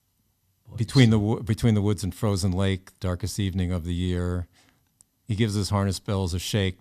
Between the between the woods and frozen lake, darkest evening of the year, he gives his harness bells a